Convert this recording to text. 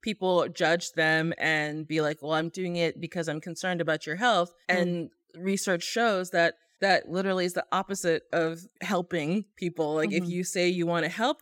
people judge them and be like well i'm doing it because i'm concerned about your health and research shows that that literally is the opposite of helping people. Like, mm-hmm. if you say you want to help